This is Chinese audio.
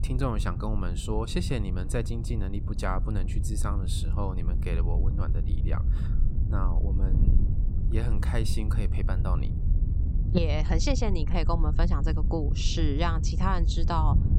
听众想跟我们说，谢谢你们在经济能力不佳、不能去智伤的时候，你们给了我温暖的力量。那我们也很开心可以陪伴到你，也很谢谢你可以跟我们分享这个故事，让其他人知道